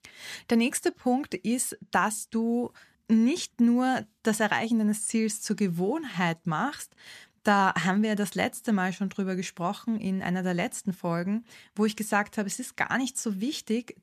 Der nächste Punkt ist, dass du nicht nur das erreichen deines ziels zur gewohnheit machst. da haben wir das letzte mal schon drüber gesprochen in einer der letzten folgen, wo ich gesagt habe, es ist gar nicht so wichtig,